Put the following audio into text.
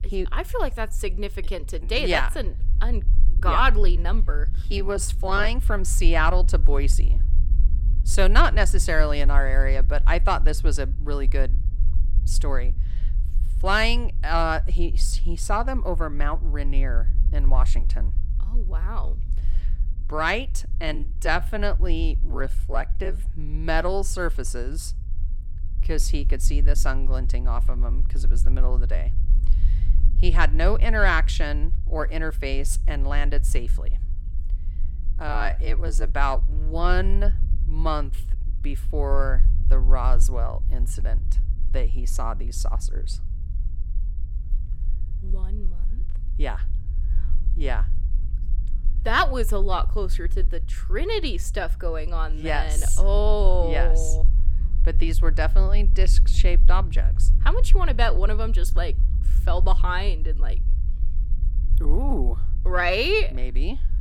He, I feel like that's significant today. Yeah. That's an ungodly yeah. number. He was flying from Seattle to Boise. So not necessarily in our area, but I thought this was a really good story. Flying, uh, he he saw them over Mount Rainier in Washington. Oh wow! Bright and definitely reflective metal surfaces, because he could see the sun glinting off of them. Because it was the middle of the day, he had no interaction or interface and landed safely. Uh, it was about one. Month before the Roswell incident, that he saw these saucers. One month? Yeah. Yeah. That was a lot closer to the Trinity stuff going on yes. then. Oh, yes. But these were definitely disc shaped objects. How much you want to bet one of them just like fell behind and like. Ooh. Right? Maybe.